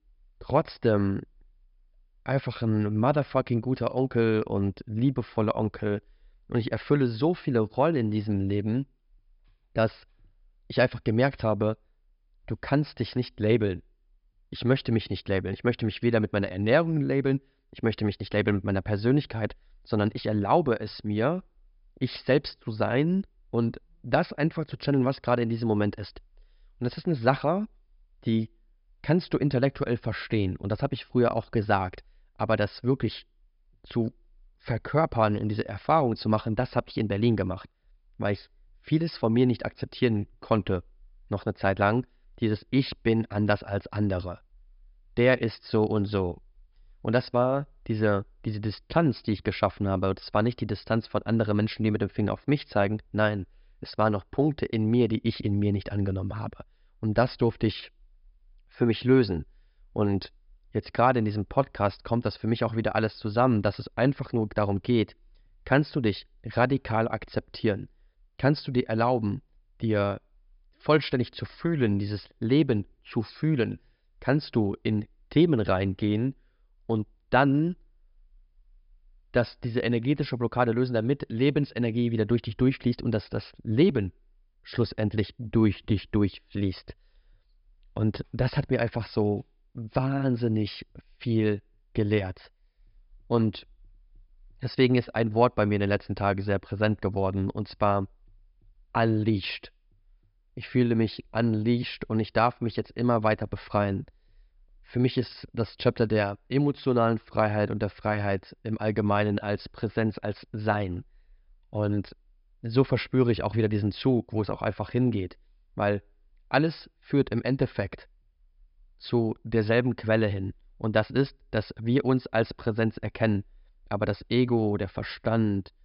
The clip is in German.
trotzdem einfach ein motherfucking guter Onkel und liebevoller Onkel. Und ich erfülle so viele Rollen in diesem Leben, dass ich einfach gemerkt habe, du kannst dich nicht labeln. Ich möchte mich nicht labeln, ich möchte mich weder mit meiner Ernährung labeln, ich möchte mich nicht labeln mit meiner Persönlichkeit, sondern ich erlaube es mir, ich selbst zu sein und das einfach zu channeln, was gerade in diesem Moment ist. Und das ist eine Sache, die kannst du intellektuell verstehen und das habe ich früher auch gesagt, aber das wirklich zu verkörpern, in diese Erfahrung zu machen, das habe ich in Berlin gemacht, weil ich vieles von mir nicht akzeptieren konnte, noch eine Zeit lang, dieses Ich bin anders als andere. Der ist so und so. Und das war diese, diese Distanz, die ich geschaffen habe. Und es war nicht die Distanz von anderen Menschen, die mit dem Finger auf mich zeigen. Nein, es waren noch Punkte in mir, die ich in mir nicht angenommen habe. Und das durfte ich für mich lösen. Und jetzt gerade in diesem Podcast kommt das für mich auch wieder alles zusammen, dass es einfach nur darum geht, kannst du dich radikal akzeptieren. Kannst du dir erlauben, dir vollständig zu fühlen, dieses Leben zu fühlen, kannst du in Themen reingehen und dann dass diese energetische Blockade lösen, damit Lebensenergie wieder durch dich durchfließt und dass das Leben schlussendlich durch dich durchfließt. Und das hat mir einfach so wahnsinnig viel gelehrt. Und deswegen ist ein Wort bei mir in den letzten Tagen sehr präsent geworden und zwar. Unleashed. Ich fühle mich unleashed und ich darf mich jetzt immer weiter befreien. Für mich ist das Chapter der emotionalen Freiheit und der Freiheit im Allgemeinen als Präsenz, als Sein. Und so verspüre ich auch wieder diesen Zug, wo es auch einfach hingeht. Weil alles führt im Endeffekt zu derselben Quelle hin. Und das ist, dass wir uns als Präsenz erkennen. Aber das Ego, der Verstand